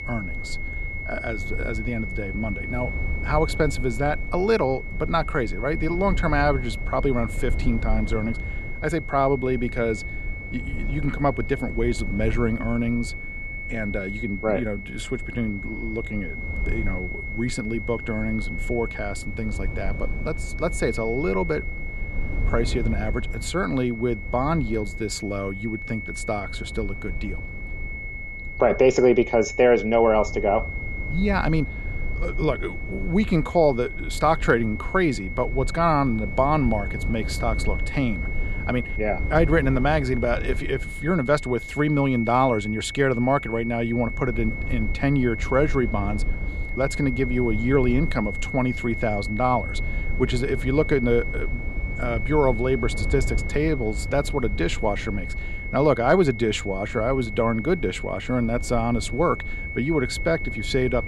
earnings, as as at the end of the day Monday. Now how expensive is that a little but not crazy right the long term average is probably around 15 times earnings i say probably because y- you can come up with different ways of measuring earnings and uh, you can right. you know just switch between looking at you know recently booked earnings and forecasts and things like that but let's let's say it's a little bit pricier than average and certainly with bond yields this low you would think that stocks are still a good deal right basically because there is nowhere else to go yeah i mean look we can call the stock trading crazy but what's gone on in the bond markets makes stocks look tame i mean yeah i'd written in the magazine about if, if you're an investor with $3 million and you're scared of the market right now you want to put it in, in 10-year treasury bonds that's going to give you a yearly income of $23000 which is if you look at the uh, uh, Bureau of Labor Statistics tables. That's what a dishwasher makes. Now, look, I was a dishwasher. I was a darn good dishwasher, and that's uh, honest work. But you would expect, if you saved up